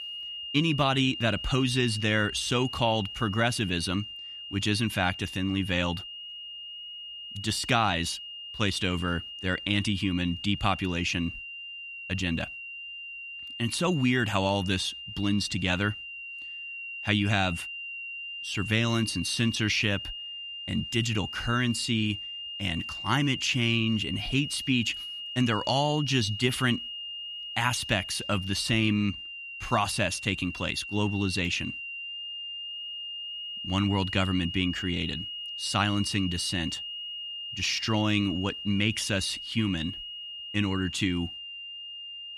anybody that opposes their so-called progressivism, which is in fact a thinly veiled disguise placed over their anti-human depopulation agenda. and it's so weird how all of this blends together, how you have surveillance and censorship and digital currency and climate change and hate speech. And they're all just different aspects of the same process taking place. Globalization, one world government being created, silencing dissent, destroying what makes us human in order to